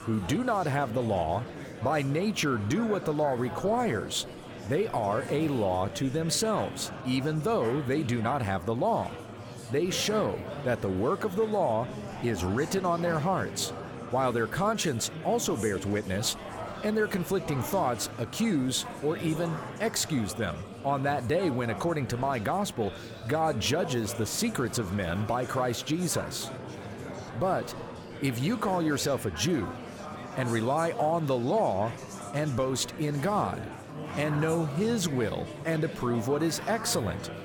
who do not have the law, by nature do what the law requires, they are a law to themselves, even though they do not have the law. They show that the work of the law is written on their hearts. While their conscience also bears witness, and their conflicting thoughts accuse or even excuse them on that day when, according to my gospel, God judges the secrets of men by Christ Jesus. But if you call yourself a Jew, and rely on the law, and boast in God, and know His will, and approve what is excellent,